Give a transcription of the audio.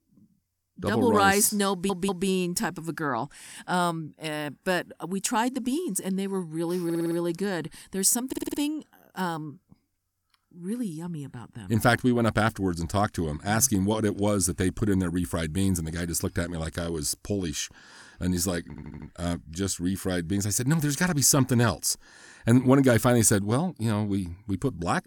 double rice. rice, no bean type of a girl. Um, uh, but we tried the beans and they were really, really good. There's something. Um, Really yummy about them. In fact, we went up afterwards and talked to him, asking what it was that they put in their refried beans. And the guy just looked at me like I was Polish, and he's like, uh, "Just refried beans." I said, "No, there's got to be something else." And one guy finally said, "Well, you know, we we put black